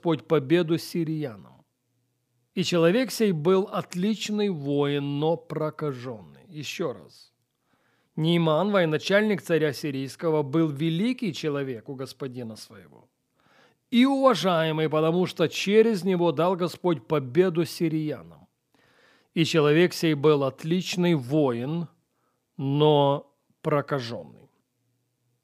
победу сириянам. И человек сей был отличный воин, но прокаженный. Еще раз. ниман военачальник царя сирийского, был великий человек у господина своего и уважаемый, потому что через него дал Господь победу сириянам. И человек сей был отличный воин, но